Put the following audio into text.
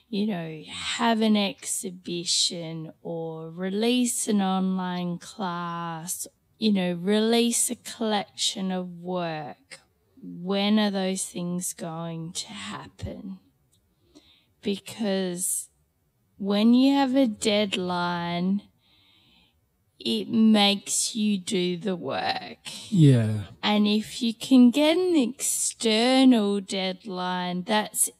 you know, have an exhibition or release an online class, you know, release a collection of work? When are those things going to happen? Because when you have a deadline, it makes you do the work. Yeah. And if you can get an external deadline, that's